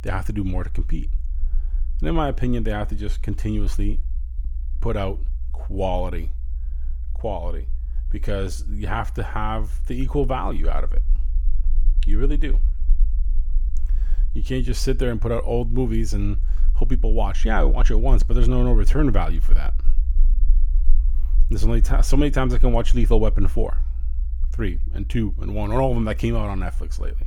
they have to do more to compete. And in my opinion, they have to just continuously put out quality, quality, because you have to have the equal value out of it. You really do. You can't just sit there and put out old movies and hope people watch. Yeah, I watch it once, but there's no no return value for that. There's only t- so many times I can watch Lethal Weapon four three and two and one or all of them that came out on Netflix lately.